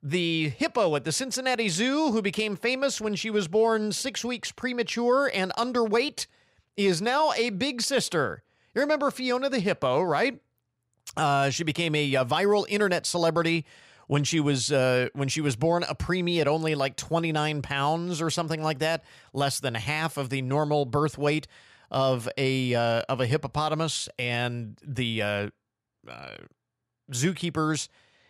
the hippo at the Cincinnati Zoo, who became famous when she was born six weeks premature and underweight, is now a big sister. You remember Fiona the hippo, right? Uh, she became a, a viral internet celebrity when she was uh, when she was born a preemie at only like twenty nine pounds or something like that, less than half of the normal birth weight. Of a, uh, of a hippopotamus and the uh, uh, zookeepers